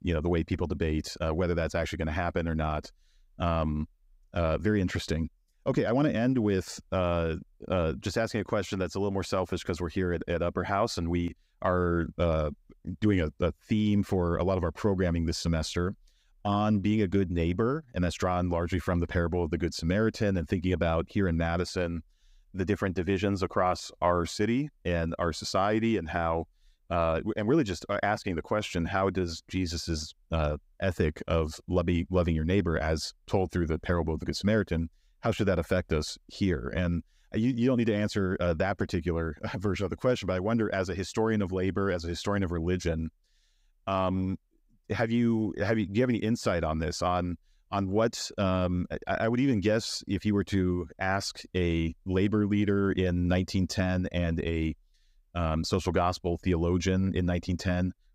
you know the way people debate uh, whether that's actually going to happen or not. Um, uh, very interesting. Okay, I want to end with uh, uh, just asking a question that's a little more selfish because we're here at, at Upper House and we are uh, doing a, a theme for a lot of our programming this semester on being a good neighbor, and that's drawn largely from the parable of the Good Samaritan and thinking about here in Madison, the different divisions across our city and our society, and how. Uh, and really, just asking the question: How does Jesus's uh, ethic of loving, loving your neighbor, as told through the parable of the Good Samaritan, how should that affect us here? And you, you don't need to answer uh, that particular version of the question, but I wonder: as a historian of labor, as a historian of religion, um, have you have you, do you have any insight on this? On on what um, I, I would even guess, if you were to ask a labor leader in 1910 and a um, social gospel theologian in 1910.